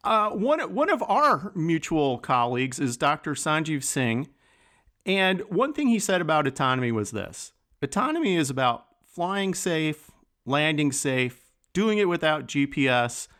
one one of our mutual colleagues is Dr Sanjeev Singh and one thing he said about autonomy was this autonomy is about flying safe landing safe doing it without gps